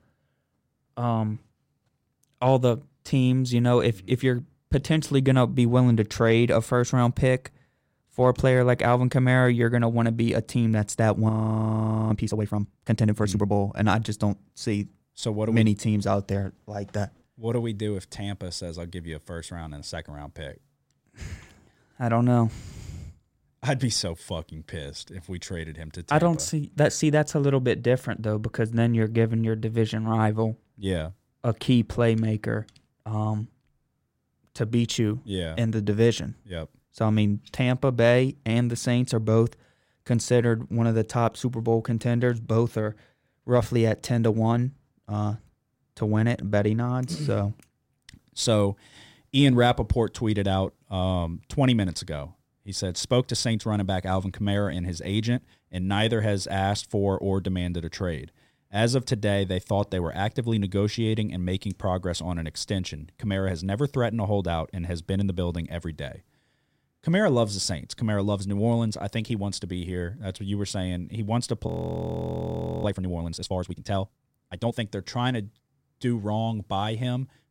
Um, all the teams, you know, if, mm-hmm. if you're potentially gonna be willing to trade a first round pick for a player like Alvin Kamara, you're gonna want to be a team that's that one piece away from contending for mm-hmm. a Super Bowl. And I just don't see so what do many we, teams out there like that. What do we do if Tampa says I'll give you a first round and a second round pick? I don't know. I'd be so fucking pissed if we traded him to. Tampa. I don't see that. See, that's a little bit different though, because then you're giving your division rival yeah a key playmaker um to beat you yeah. in the division yep so i mean Tampa Bay and the Saints are both considered one of the top super bowl contenders both are roughly at 10 to 1 uh to win it betting odds so so ian rappaport tweeted out um 20 minutes ago he said spoke to Saints running back Alvin Kamara and his agent and neither has asked for or demanded a trade as of today, they thought they were actively negotiating and making progress on an extension. Kamara has never threatened to hold out and has been in the building every day. Kamara loves the Saints. Kamara loves New Orleans. I think he wants to be here. That's what you were saying. He wants to play for New Orleans, as far as we can tell. I don't think they're trying to do wrong by him.